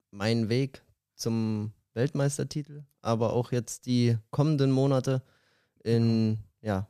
meinen Weg zum Weltmeistertitel, aber auch jetzt die kommenden Monate in ja,